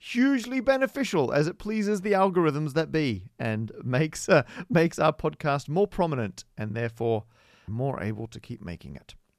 hugely beneficial, as it pleases the algorithms that be and makes uh, makes our podcast more prominent and therefore more able to keep making it.